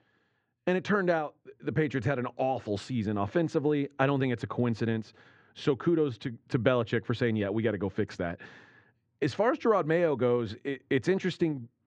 And it turned out the Patriots had an awful season offensively. I don't think it's a coincidence. So kudos to, to Belichick for saying, yeah, we got to go fix that. As far as Gerard Mayo goes, it, it's interesting